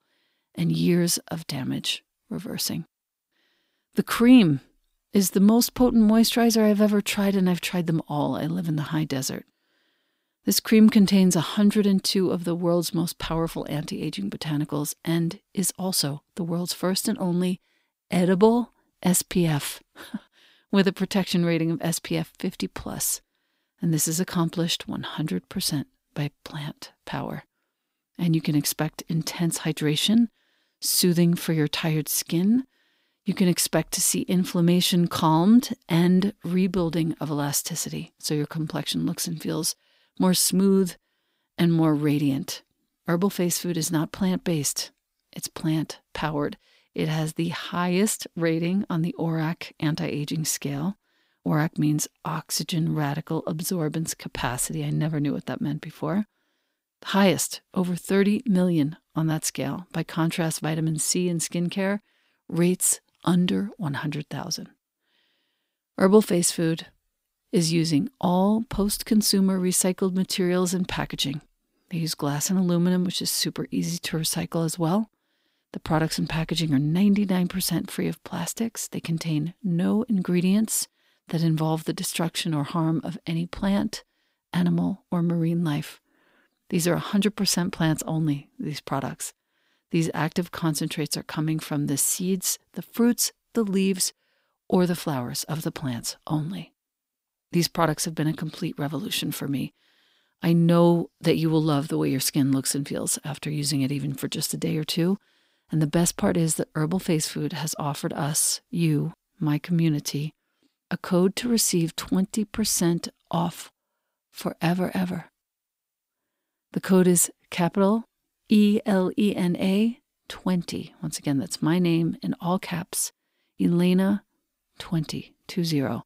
and years of damage reversing. The cream is the most potent moisturizer I've ever tried, and I've tried them all. I live in the high desert. This cream contains 102 of the world's most powerful anti aging botanicals and is also the world's first and only edible SPF with a protection rating of SPF 50. Plus. And this is accomplished 100% by plant power. And you can expect intense hydration, soothing for your tired skin. You can expect to see inflammation calmed and rebuilding of elasticity so your complexion looks and feels. More smooth, and more radiant. Herbal face food is not plant based; it's plant powered. It has the highest rating on the ORAC anti-aging scale. ORAC means oxygen radical absorbance capacity. I never knew what that meant before. Highest over thirty million on that scale. By contrast, vitamin C in skincare rates under one hundred thousand. Herbal face food. Is using all post consumer recycled materials and packaging. They use glass and aluminum, which is super easy to recycle as well. The products and packaging are 99% free of plastics. They contain no ingredients that involve the destruction or harm of any plant, animal, or marine life. These are 100% plants only, these products. These active concentrates are coming from the seeds, the fruits, the leaves, or the flowers of the plants only. These products have been a complete revolution for me. I know that you will love the way your skin looks and feels after using it, even for just a day or two. And the best part is that Herbal Face Food has offered us, you, my community, a code to receive 20% off forever, ever. The code is capital E L E N A 20. Once again, that's my name in all caps, Elena 2020. Two